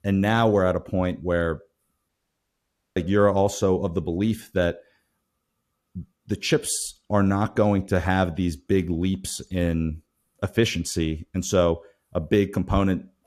And now we're at a point where like you're also of the belief that the chips are not going to have these big leaps in efficiency. And so a big component